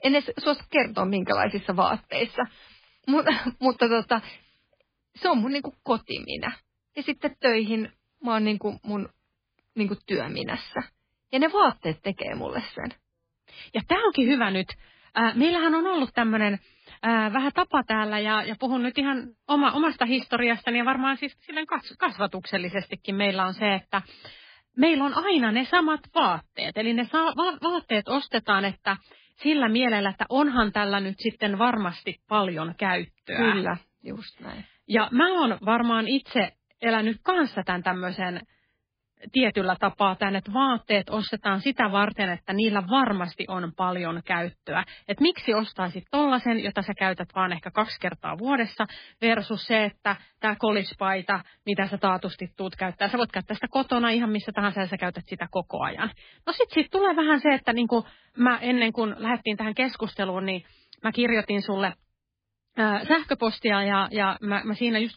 en edes suostu kertoa minkälaisissa vaatteissa. Mutta, mutta tota, se on mun niin kuin kotiminä. Ja sitten töihin mä oon niin mun niin kuin työminässä. Ja ne vaatteet tekee mulle sen. Ja tää onkin hyvä nyt. Meillähän on ollut tämmöinen ää, vähän tapa täällä ja, ja puhun nyt ihan oma, omasta historiastani ja varmaan siis silleen kasvatuksellisestikin meillä on se, että meillä on aina ne samat vaatteet. Eli ne saa, vaatteet ostetaan, että sillä mielellä, että onhan tällä nyt sitten varmasti paljon käyttöä. Kyllä, just näin. Ja mä oon varmaan itse elänyt kanssa tämän tämmöisen tietyllä tapaa tänne, että vaatteet ostetaan sitä varten, että niillä varmasti on paljon käyttöä. Et miksi ostaisit tollasen, jota sä käytät vaan ehkä kaksi kertaa vuodessa, versus se, että tämä college-paita, mitä sä taatusti tuut käyttää. Sä voit käyttää sitä kotona ihan missä tahansa ja sä käytät sitä koko ajan. No sit siitä tulee vähän se, että niin kuin mä ennen kuin lähdettiin tähän keskusteluun, niin mä kirjoitin sulle Sähköpostia ja, ja mä, mä siinä just